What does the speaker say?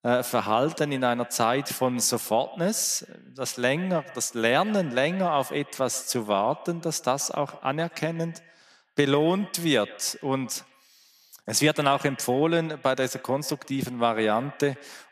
Verhalten in einer Zeit von Sofortness, das, länger, das Lernen länger auf etwas zu warten, dass das auch anerkennend belohnt wird. Und es wird dann auch empfohlen, bei dieser konstruktiven Variante